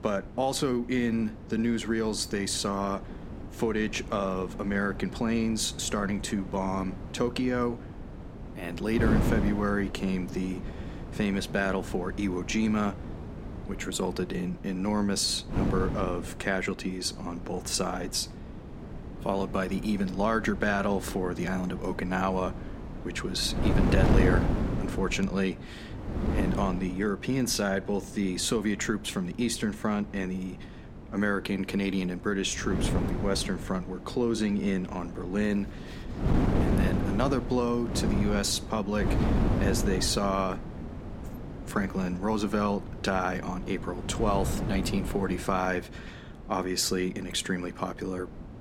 but also in the newsreels they saw footage of american planes starting to bomb tokyo and later in february came the famous battle for iwo jima which resulted in enormous number of casualties on both sides followed by the even larger battle for the island of okinawa which was even deadlier unfortunately and on the european side both the soviet troops from the eastern front and the american, canadian and british troops from the western front were closing in on berlin and then another blow to the us public as they saw franklin roosevelt die on april 12th 1945 obviously an extremely popular